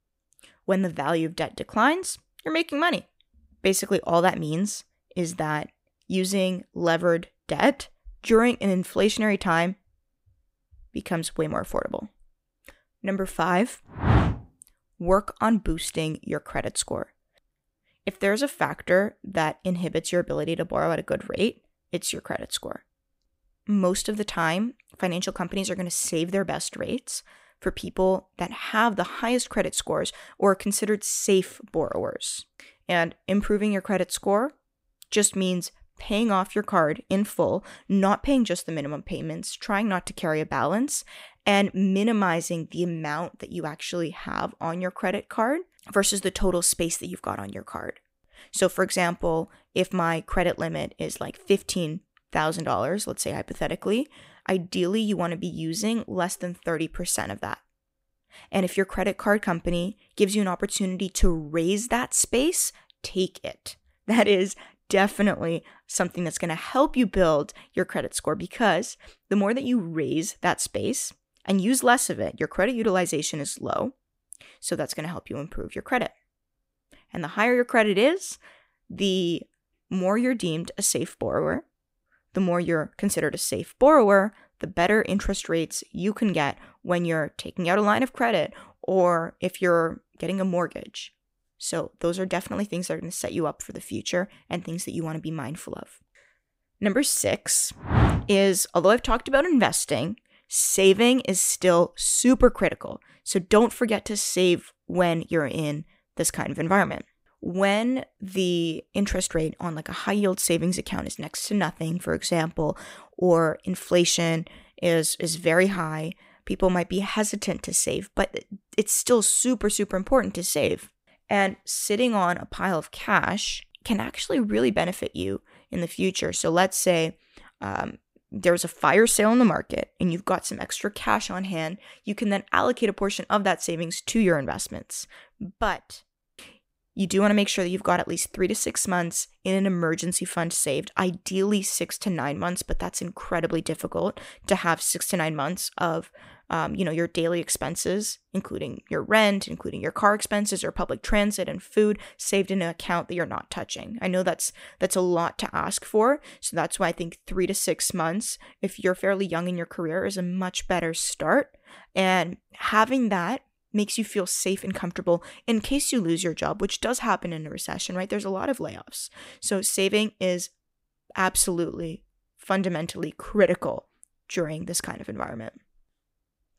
when the value of debt declines, you're making money. Basically, all that means is that using levered debt during an inflationary time becomes way more affordable. Number five. Work on boosting your credit score. If there's a factor that inhibits your ability to borrow at a good rate, it's your credit score. Most of the time, financial companies are going to save their best rates for people that have the highest credit scores or are considered safe borrowers. And improving your credit score just means paying off your card in full, not paying just the minimum payments, trying not to carry a balance. And minimizing the amount that you actually have on your credit card versus the total space that you've got on your card. So, for example, if my credit limit is like $15,000, let's say hypothetically, ideally you wanna be using less than 30% of that. And if your credit card company gives you an opportunity to raise that space, take it. That is definitely something that's gonna help you build your credit score because the more that you raise that space, and use less of it. Your credit utilization is low, so that's gonna help you improve your credit. And the higher your credit is, the more you're deemed a safe borrower, the more you're considered a safe borrower, the better interest rates you can get when you're taking out a line of credit or if you're getting a mortgage. So those are definitely things that are gonna set you up for the future and things that you wanna be mindful of. Number six is although I've talked about investing, saving is still super critical so don't forget to save when you're in this kind of environment when the interest rate on like a high yield savings account is next to nothing for example or inflation is is very high people might be hesitant to save but it's still super super important to save and sitting on a pile of cash can actually really benefit you in the future so let's say um there's a fire sale in the market and you've got some extra cash on hand you can then allocate a portion of that savings to your investments but you do want to make sure that you've got at least three to six months in an emergency fund saved ideally six to nine months but that's incredibly difficult to have six to nine months of um, you know your daily expenses, including your rent, including your car expenses or public transit and food. Saved in an account that you're not touching. I know that's that's a lot to ask for. So that's why I think three to six months, if you're fairly young in your career, is a much better start. And having that makes you feel safe and comfortable in case you lose your job, which does happen in a recession. Right? There's a lot of layoffs. So saving is absolutely fundamentally critical during this kind of environment